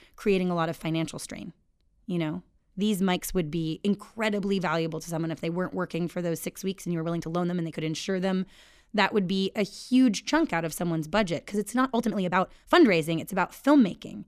creating a lot of financial strain. You know, these mics would be incredibly valuable to someone if they weren't working for those six weeks and you were willing to loan them and they could insure them. That would be a huge chunk out of someone's budget because it's not ultimately about fundraising, it's about filmmaking.